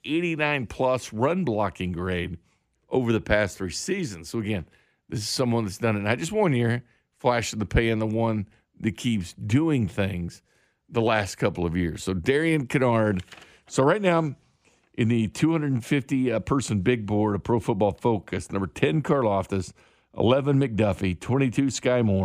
89 plus run blocking grade over the past three seasons. So, again, this is someone that's done it I just one year, flash of the pay and the one that keeps doing things the last couple of years. So, Darian Kennard. So, right now, I'm in the 250 person big board of Pro Football Focus, number 10, Karloftis, 11, McDuffie, 22,